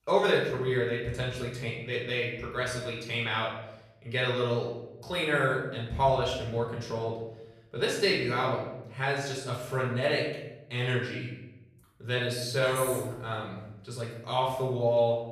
over their career, they potentially tame, they, they progressively tame out and get a little cleaner and polished and more controlled. But this debut album has just a frenetic energy that is so yes. um, just like off the wall,